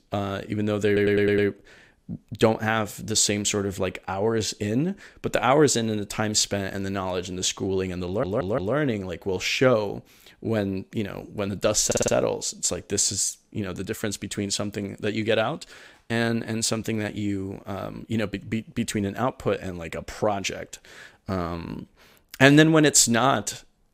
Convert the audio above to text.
Uh, even though they don't have the same sort of like hours in, but the hours in and the time spent and the knowledge and the schooling and the learning like will show when you know when the dust settles. It's like this is you know the difference between something that you get out and and something that you um, you know be, be between an output and like a project. Um, and then when it's not,